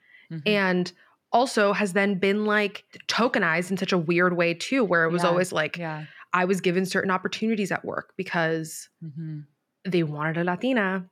And also has then been like tokenized in such a weird way too, where it was yeah. always like, yeah. I was given certain opportunities at work because mm-hmm. they wanted a Latina,